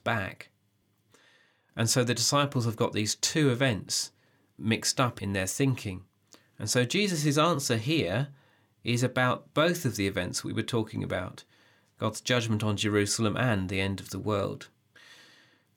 back. And so the disciples have got these two events mixed up in their thinking. And so Jesus' answer here is about both of the events we were talking about God's judgment on Jerusalem and the end of the world.